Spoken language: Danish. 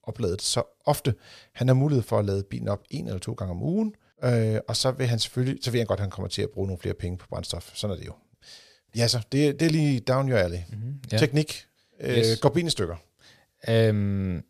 opladet så ofte. Han har mulighed for at lade bilen op en eller to gange om ugen, øh, og så vil han selvfølgelig, så vil han godt, at han kommer til at bruge nogle flere penge på brændstof. Sådan er det jo. Ja, så det, det er lige i down your alley. Mm-hmm, ja. Teknik. Øh, yes. Går bilen i stykker? Øhm,